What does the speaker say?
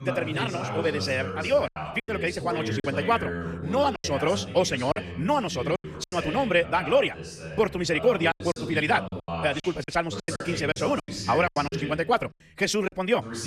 determinarnos obedecer a Dios. Fíjate lo que dice Juan 8:54. No a nosotros, oh Señor, no a nosotros, sino a tu nombre da gloria por tu misericordia, por tu fidelidad. Eh, disculpa, es el Salmo 115, verso 1. Ahora Juan 8, 54. Jesús respondió: